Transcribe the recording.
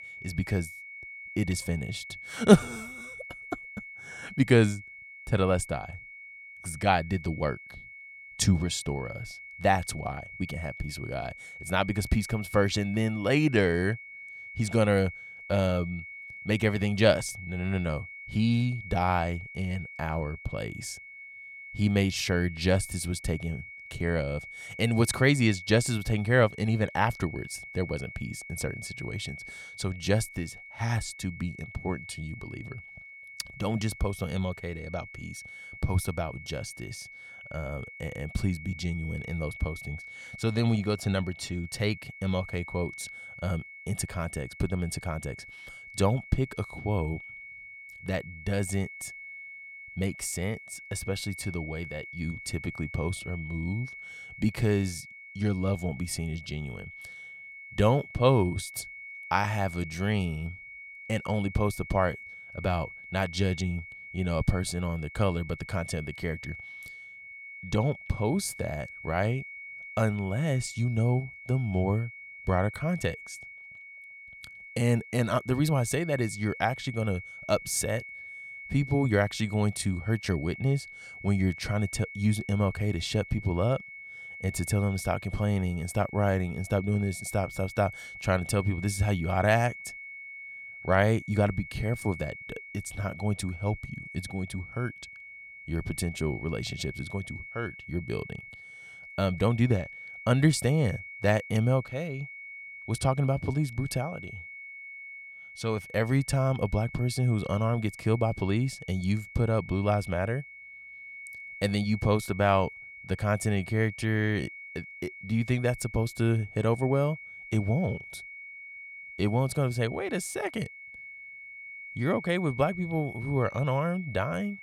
is because it is finished because to the last die, because God did the work to restore us. That's why we can have peace with God. It's not because peace comes first and then later. He's gonna um, make everything just. No, no, no, no. He died in our place. He made sure justice was taken care of. And what's crazy is justice was taken care of, and even afterwards, there wasn't peace in certain situations. So, justice has to be important to you, believer. Don't just post on MLK Day about peace, post about justice. Um, and, and please be genuine in those postings. So, then when you go to number two, take MLK quotes. Um, Into context, put them into context. Don't pick a quote that doesn't make sense, especially to the way that you typically post or move, because your love won't be seen as genuine. Don't post, I have a dream, and only post the part about not judging, you know, a person on the color, but the content of the character. Don't post that, right? Unless you know the more broader context. And, and I, the reason why I say that is you're actually going to upset people. You're actually going to hurt your witness when you're trying to te- use MLK to shut people up and to tell them to stop complaining and stop writing and stop doing this and stop, stop, stop trying to tell people this is how you ought to act, right? You got to be careful of that. It's not going to help you, it's going to hurt your potential relationships, it's going to hurt your building. Um, don't do that. Understand that MLK was talking about police brutality. So, if every time a black person who's unarmed gets killed by police and you've put up Blue Lives Matter and then you post about the content and character, it, it, do you think that's supposed to hit over well? It won't. It won't. It's going to say, wait a second. You're okay with black people who are unarmed dying